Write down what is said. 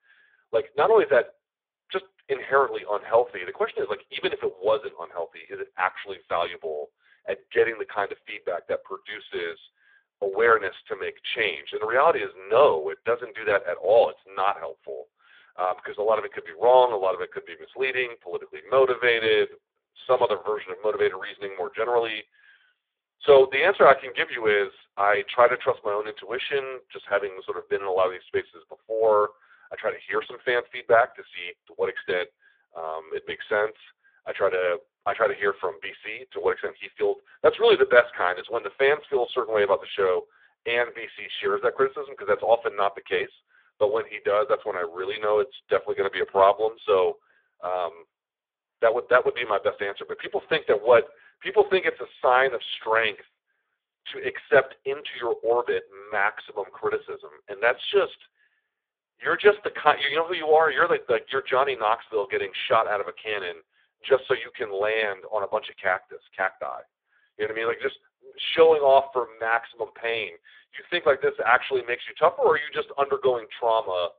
like not only is that just inherently unhealthy the question is like even if it wasn't unhealthy is it actually valuable at getting the kind of feedback that produces awareness to make change. And the reality is, no, it doesn't do that at all. It's not helpful um, because a lot of it could be wrong, a lot of it could be misleading, politically motivated, some other version of motivated reasoning more generally. So, the answer I can give you is I try to trust my own intuition, just having sort of been in a lot of these spaces before. I try to hear some fan feedback to see to what extent um, it makes sense i try to i try to hear from bc to what extent he feels that's really the best kind is when the fans feel a certain way about the show and bc shares that criticism because that's often not the case but when he does that's when i really know it's definitely going to be a problem so um, that would that would be my best answer but people think that what people think it's a sign of strength to accept into your orbit maximum criticism and that's just you're just the kind you know who you are you're like like you're johnny knoxville getting shot out of a cannon just so you can land on a bunch of cactus cacti you know what i mean like just showing off for maximum pain you think like this actually makes you tougher or are you just undergoing trauma